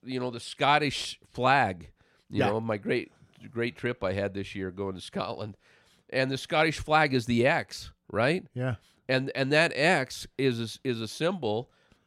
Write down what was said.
you know the scottish flag you yeah. know my great great trip i had this year going to scotland and the scottish flag is the x right yeah and and that x is is a symbol